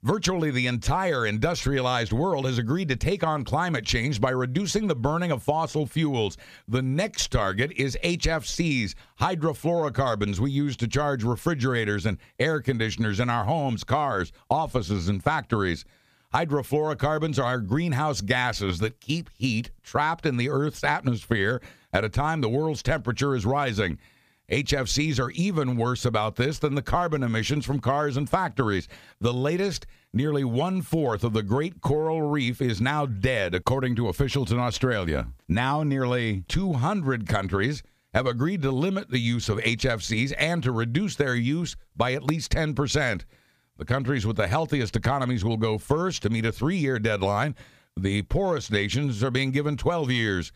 Virtually the entire industrialized world has agreed to take on climate change by reducing the burning of fossil fuels. The next target is HFCs, hydrofluorocarbons we use to charge refrigerators and air conditioners in our homes, cars, offices, and factories. Hydrofluorocarbons are greenhouse gases that keep heat trapped in the Earth's atmosphere at a time the world's temperature is rising. HFCs are even worse about this than the carbon emissions from cars and factories. The latest, nearly one fourth of the Great Coral Reef is now dead, according to officials in Australia. Now, nearly 200 countries have agreed to limit the use of HFCs and to reduce their use by at least 10%. The countries with the healthiest economies will go first to meet a three year deadline. The poorest nations are being given 12 years.